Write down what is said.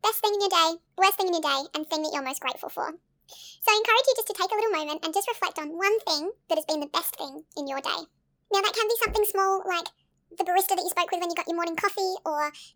best thing in your day, worst thing in your day, and thing that you're most grateful for. So I encourage you just to take a little moment and just reflect on one thing that has been the best thing in your day. Now, that can be something small like the barista that you spoke with when you got your morning coffee, or